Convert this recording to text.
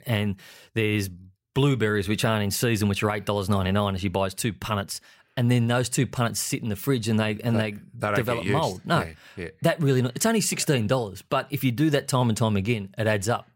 and there's blueberries which aren't in season which are $8.99 if you buy two punnets and then those two punnets sit in the fridge and they and they, they, they develop mold. No. Yeah, yeah. That really not. it's only $16, but if you do that time and time again it adds up.